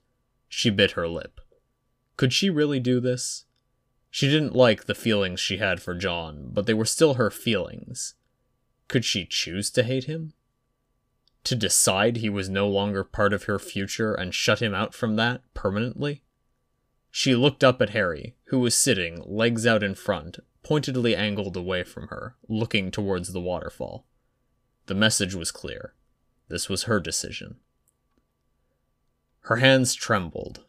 She bit her lip. Could she really do this? She didn't like the feelings she had for John, but they were still her feelings. Could she choose to hate him? To decide he was no longer part of her future and shut him out from that, permanently? She looked up at Harry, who was sitting, legs out in front, pointedly angled away from her, looking towards the waterfall. The message was clear. This was her decision. Her hands trembled.